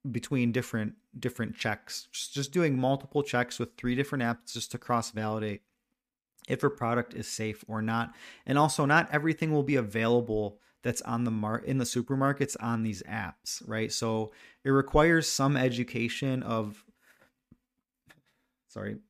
between different different checks. Just, just doing multiple checks with three different apps just to cross validate. If a product is safe or not, and also not everything will be available that's on the mar in the supermarkets on these apps, right? So it requires some education of, sorry,